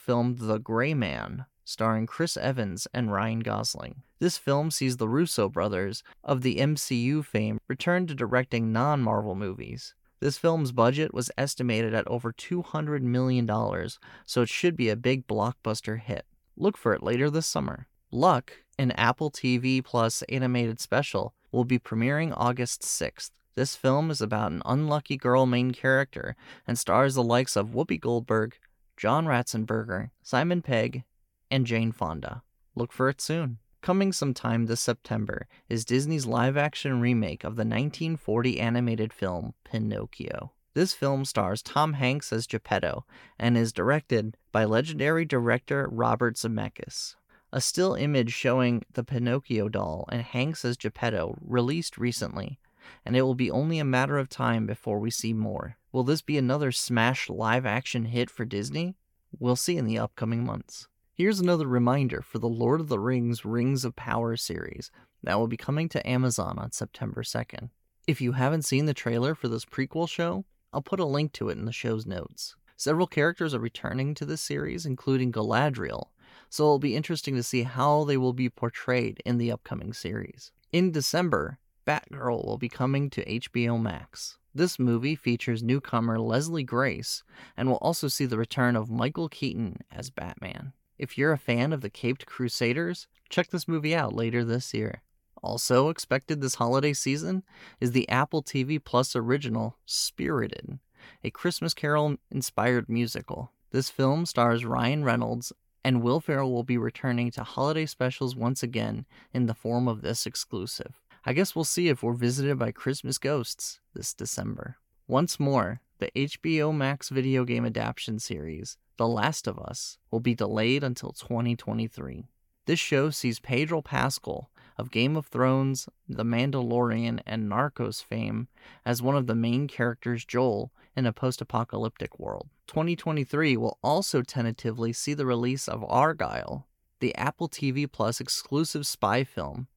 film The Gray Man, starring Chris Evans and Ryan Gosling. This film sees the Russo brothers of the MCU fame return to directing non-Marvel movies. This film's budget was estimated at over $200 million, so it should be a big blockbuster hit. Look for it later this summer. Luck, an Apple TV Plus animated special, will be premiering August 6th. This film is about an unlucky girl main character and stars the likes of Whoopi Goldberg, John Ratzenberger, Simon Pegg, and Jane Fonda. Look for it soon. Coming sometime this September is Disney's live-action remake of the 1940 animated film Pinocchio. This film stars Tom Hanks as Geppetto and is directed by legendary director Robert Zemeckis. A still image showing the Pinocchio doll and Hanks as Geppetto released recently, and it will be only a matter of time before we see more. Will this be another smash live-action hit for Disney? We'll see in the upcoming months. Here's another reminder for the Lord of the Rings "Rings of Power" series that will be coming to Amazon on September second. If you haven't seen the trailer for this prequel show, I'll put a link to it in the show's notes. Several characters are returning to this series, including Galadriel, so it will be interesting to see how they will be portrayed in the upcoming series. In December, Batgirl will be coming to hbo max. This movie features newcomer Leslie Grace and will also see the return of Michael Keaton as Batman. If you're a fan of the Caped Crusaders, check this movie out later this year. Also, expected this holiday season is the Apple TV Plus original Spirited, a Christmas Carol inspired musical. This film stars Ryan Reynolds and Will Ferrell will be returning to holiday specials once again in the form of this exclusive. I guess we'll see if we're visited by Christmas ghosts this December. Once more, the HBO Max video game adaptation series, The Last of Us, will be delayed until 2023. This show sees Pedro Pascal of Game of Thrones, The Mandalorian, and Narcos fame as one of the main characters Joel in a post apocalyptic world. 2023 will also tentatively see the release of Argyle, the Apple TV Plus exclusive spy film